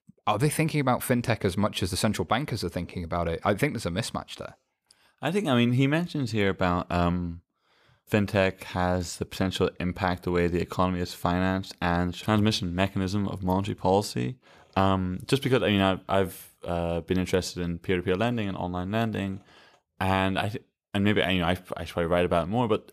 are they thinking about fintech as much as the central bankers are thinking about it? I think there's a mismatch there. I think. I mean, he mentions here about um, fintech has the potential to impact the way the economy is financed and transmission mechanism of monetary policy. Um, just because, I mean, I've, I've uh, been interested in peer-to-peer lending and online lending, and I th- and maybe I you know I, I should probably write about it more. But